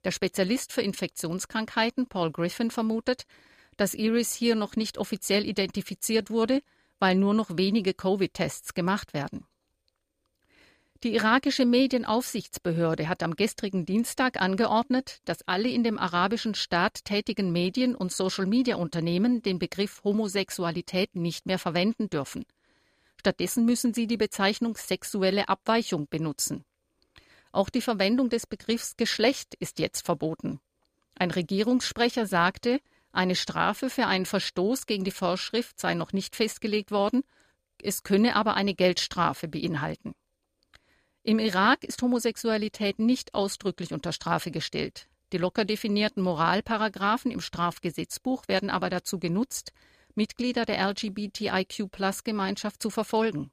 Der Spezialist für Infektionskrankheiten Paul Griffin vermutet, dass Iris hier noch nicht offiziell identifiziert wurde, weil nur noch wenige Covid-Tests gemacht werden. Die irakische Medienaufsichtsbehörde hat am gestrigen Dienstag angeordnet, dass alle in dem arabischen Staat tätigen Medien und Social Media Unternehmen den Begriff Homosexualität nicht mehr verwenden dürfen. Stattdessen müssen sie die Bezeichnung sexuelle Abweichung benutzen. Auch die Verwendung des Begriffs Geschlecht ist jetzt verboten. Ein Regierungssprecher sagte, eine Strafe für einen Verstoß gegen die Vorschrift sei noch nicht festgelegt worden, es könne aber eine Geldstrafe beinhalten. Im Irak ist Homosexualität nicht ausdrücklich unter Strafe gestellt. Die locker definierten Moralparagraphen im Strafgesetzbuch werden aber dazu genutzt, Mitglieder der LGBTIQ-Plus-Gemeinschaft zu verfolgen.